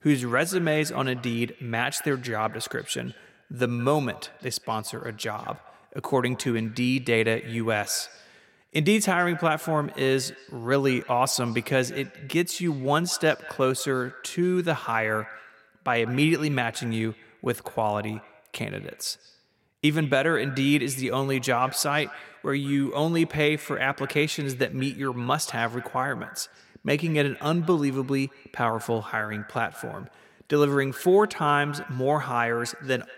whose resumes on Indeed match their job description the moment they sponsor a job. According to Indeed Data US, Indeed's hiring platform is really awesome because it gets you one step closer to the hire by immediately matching you with quality candidates. Even better, Indeed is the only job site where you only pay for applications that meet your must have requirements, making it an unbelievably powerful hiring platform, delivering four times more hires than